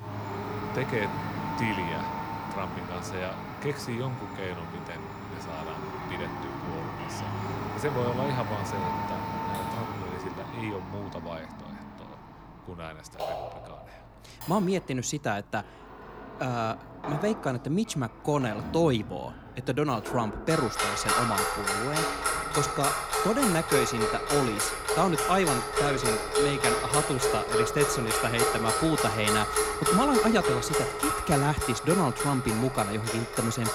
tekee tiliä Trumpin kanssa ja keksii jonkun keinon, miten ne saadaan pidettyä puolueessa. Ja se voi olla ihan vaan se, että näillä Trump-mielisillä ei ole muuta vaihtoehtoa kun äänestää republikaaneja. Mä oon miettinyt sitä, että äh, mä veikkaan, että Mitch McConnell toivoo, että Donald Trump perustaisi sen oman puolueen, koska todennäköisintä olisi, tämä on nyt aivan täysin meikän hatusta, eli Stetsonista heittämää puuta heinää, mutta kun mä aloin ajatella sitä, että ketkä lähtis Donald Trumpin mukana johonkin tämmöiseen